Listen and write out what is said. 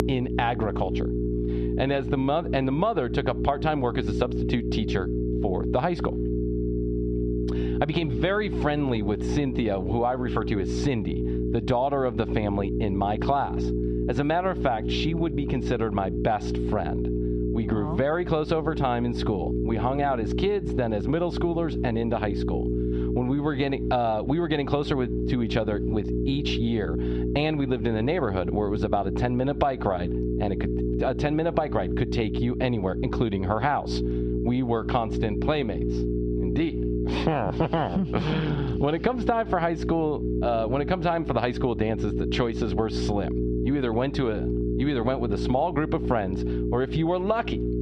in agriculture. And as the mother and the mother took a part-time work as a substitute teacher for the high school, I became very friendly with Cynthia, who I refer to as Cindy the daughter of the family in my class as a matter of fact she would be considered my best friend we grew Aww. very close over time in school we hung out as kids then as middle schoolers and into high school when we were getting uh, we were getting closer with to each other with each year and we lived in a neighborhood where it was about a 10 minute bike ride and it could a 10 minute bike ride could take you anywhere including her house we were constant playmates indeed when it comes time for high school uh, when it came time for the high school dances, the choices were slim. You either went to a, you either went with a small group of friends, or if you were lucky,